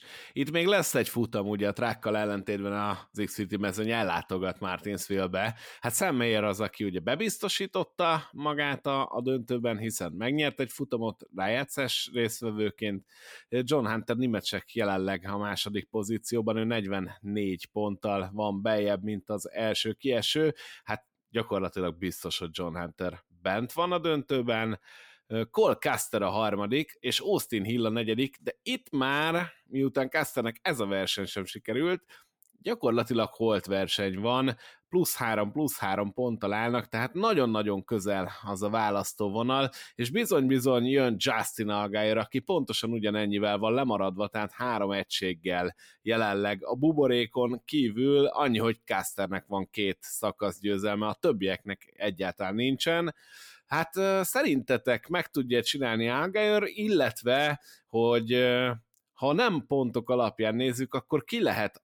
Itt még lesz egy futam, ugye a trákkal ellentétben az Xfinity mezőny ellátogat Martinsville-be. Hát Sam Mayer az, aki ugye bebiztosította magát a, döntőben, hiszen megnyert egy futamot rájátszás részvevőként. John Hunter csak jelenleg a második pozícióban, ő 44 ponttal van bejebb, mint az első kieső. Hát gyakorlatilag biztos, hogy John Hunter bent van a döntőben, Cole Caster a harmadik, és Austin Hill a negyedik, de itt már, miután Custernek ez a verseny sem sikerült, gyakorlatilag holt verseny van, plusz 3, plusz három ponttal állnak, tehát nagyon-nagyon közel az a választóvonal, és bizony-bizony jön Justin Algeier, aki pontosan ugyanennyivel van lemaradva, tehát három egységgel jelenleg a buborékon kívül, annyi, hogy Casternek van két szakasz győzelme, a többieknek egyáltalán nincsen. Hát szerintetek meg tudja csinálni Algeier, illetve, hogy ha nem pontok alapján nézzük, akkor ki lehet